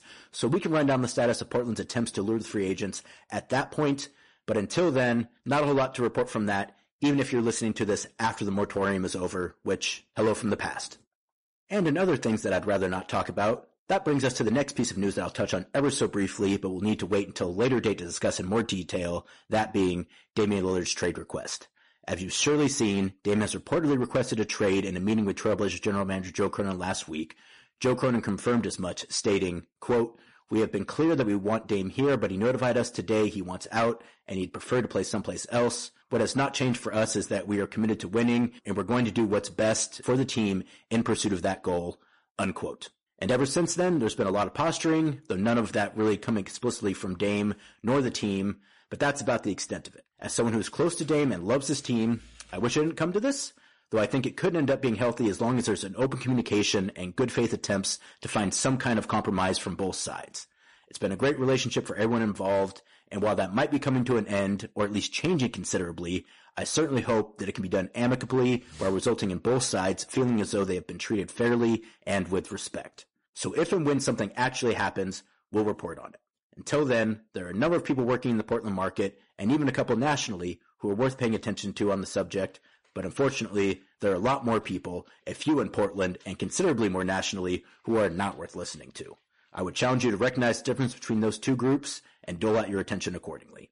So we can run down the status of Portland's attempts to lure the free agents at that point. But until then, not a whole lot to report from that, even if you're listening to this after the moratorium is over, which hello from the past. And in other things that I'd rather not talk about, that brings us to the next piece of news that I'll touch on ever so briefly, but we'll need to wait until a later date to discuss in more detail, that being Damian Lillard's trade request. As you've surely seen, Dame has reportedly requested a trade in a meeting with Trailblazers' general manager Joe Cronin last week. Joe Cronin confirmed as much, stating, quote, We have been clear that we want Dame here, but he notified us today he wants out and he'd prefer to play someplace else. What has not changed for us is that we are committed to winning and we're going to do what's best for the team in pursuit of that goal, unquote. And ever since then, there's been a lot of posturing, though none of that really coming explicitly from Dame nor the team, but that's about the extent of it. As someone who's close to Dame and loves his team, I wish I didn't come to this, though I think it could end up being healthy as long as there's an open communication and good faith attempts to find some kind of compromise from both sides. It's been a great relationship for everyone involved. And while that might be coming to an end, or at least changing considerably, I certainly hope that it can be done amicably while resulting in both sides feeling as though they have been treated fairly and with respect. So, if and when something actually happens, we'll report on it. Until then, there are a number of people working in the Portland market, and even a couple nationally, who are worth paying attention to on the subject. But unfortunately, there are a lot more people, a few in Portland and considerably more nationally, who are not worth listening to. I would challenge you to recognize the difference between those two groups and dole out your attention accordingly.